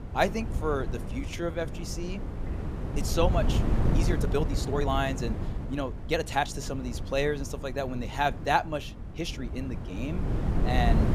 I think for the future of FGC, it's so much easier to build these storylines and you know get attached to some of these players and stuff like that when they have that much history in the game and